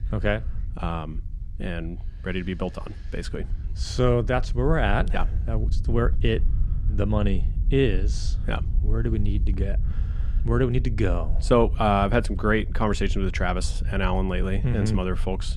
Okay. Um, and ready to be built on basically. So that's where we're at. Yeah. That's where it is. The money is, yeah, where do we need to get? Where do we need to go? So uh, I've had some great conversations with Travis and Alan lately, mm-hmm. and some other folks,